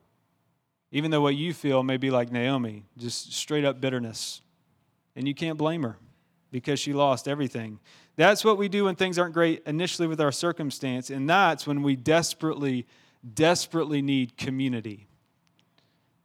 Even though what you feel may be like Naomi, just straight up bitterness. And you can't blame her because she lost everything. That's what we do when things aren't great initially with our circumstance. And that's when we desperately. Desperately need community.